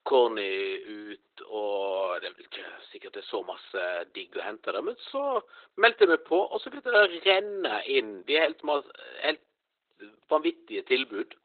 corny ut, og det er vel ikke sikkert det er så masse digg å hente. der Men så meldte jeg meg på, og så begynte det å renne inn de helt, helt vanvittige tilbud